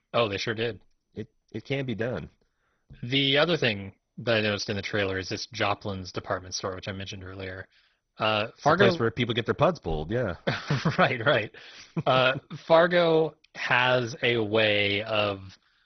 Oh, they sure did. it it can be done. The other thing that I noticed in the trailer is this Joplin's department store, which I mentioned earlier. uh Fargo' it's a place where people get their puds pulled. yeah, right, right uh Fargo has a way of